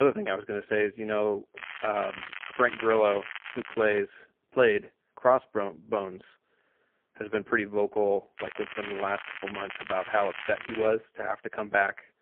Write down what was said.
thing I was going to say is, you know, um, Frank Grillo, who plays, played Crossbones, has been pretty vocal like within the last couple months about how upset he was to have to come back